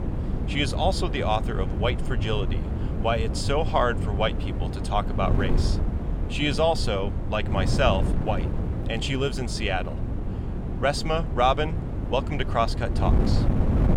She is also the author of White Fragility Why It's So Hard for White People to Talk About Race. She is also, like myself, white, and she lives in Seattle. Resma, Robin, welcome to Crosscut Talks.